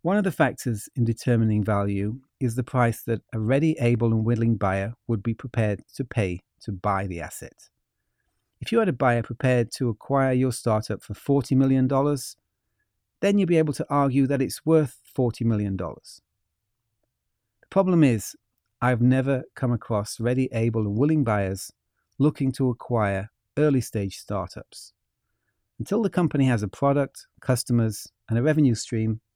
One of the factors in determining value is the price that a ready able and willing buyer would be prepared to pay to buy the asset if you had a buyer prepared to acquire your startup for 40 million dollars then you'd be able to argue that it's worth 40 million dollars the problem is i've never come across ready able and willing buyers looking to acquire early stage startups until the company has a product customers and a revenue stream